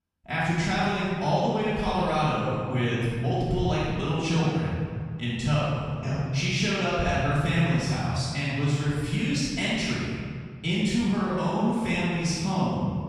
after traveling all the way to Colorado with multiple like little children in tow, yeah. she showed up at her family's house and was refused entry. Into her own family's home